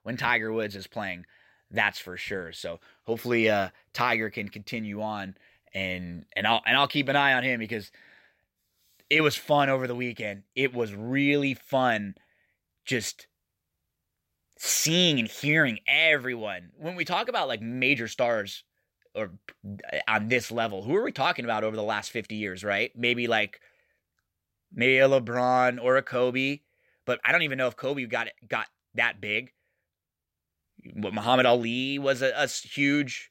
when tiger woods is playing that's for sure so hopefully uh, tiger can continue on and and I and I'll keep an eye on him because it was fun over the weekend it was really fun just seeing and hearing everyone when we talk about like major stars or on this level who are we talking about over the last 50 years right maybe like maybe a lebron or a kobe but i don't even know if kobe got got that big what Muhammad Ali was a, a huge,